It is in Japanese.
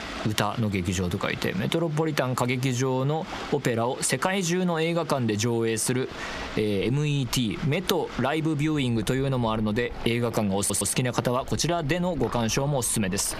歌の劇場とかいてメトロポリタン歌劇場のオペラを世界中の映画館で上映する、えー、MET というのもあるので映画館がお好きな方はこちらでのご鑑賞もおすすめです